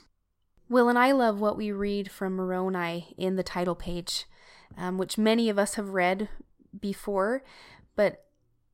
Well, and I love what we read from Moroni in the title page, um, which many of us have read before, but